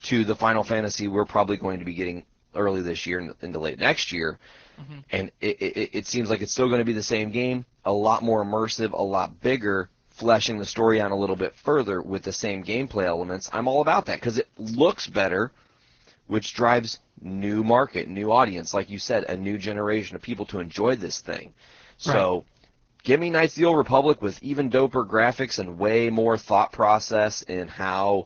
to the final fantasy we're probably going to be getting early this year into late next year mm-hmm. and it, it, it seems like it's still going to be the same game a lot more immersive a lot bigger fleshing the story out a little bit further with the same gameplay elements i'm all about that because it looks better which drives new market, new audience. Like you said, a new generation of people to enjoy this thing. Right. So Gimme Knights of the Old Republic with even doper graphics and way more thought process in how